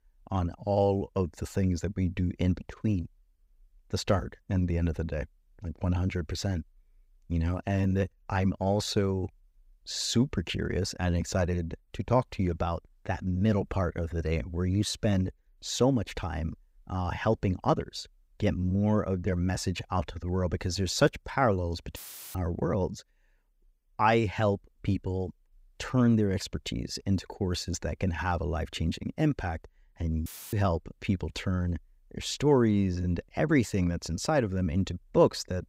on all of the things that we do in between the start and the end of the day like 100% you know and i'm also super curious and excited to talk to you about that middle part of the day where you spend so much time uh, helping others get more of their message out to the world because there's such parallels between our worlds i help people turn their expertise into courses that can have a life-changing impact and help people turn their stories and everything that's inside of them into books that